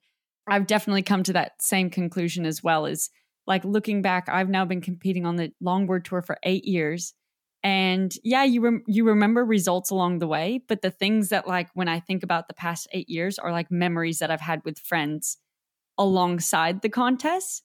I've definitely come to that same conclusion as well as like looking back I've now been competing on the longboard tour for 8 years and yeah you rem- you remember results along the way but the things that like when I think about the past 8 years are like memories that I've had with friends alongside the contests